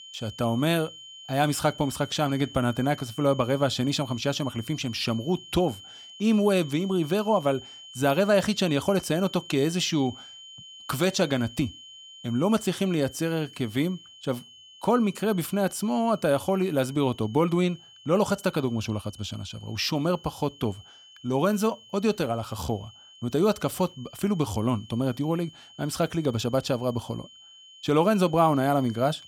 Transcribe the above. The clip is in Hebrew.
שאתה אומר, היה משחק פה, משחק שם, נגד פנתנאי, פנתנקס, לא היה ברבע השני שם, חמישייה שמחליפים שהם שמרו טוב עם ווב ועם ריברו, אבל זה הרבע היחיד שאני יכול לציין אותו כאיזשהו קווץ' הגנתי. הם לא מצליחים לייצר הרכבים. עכשיו, כל מקרה בפני עצמו, אתה יכול להסביר אותו. בולדווין לא לוחץ את הכדור כמו שהוא לחץ בשנה שעברה, הוא שומר פחות טוב. לורנזו עוד יותר הלך אחורה. זאת אומרת, היו התקפות אפילו בחולון, זאת אומרת, יורו ליג, היה משחק ליגה בשבת שעברה בחולון. שלורנזו בראון היה למגרש,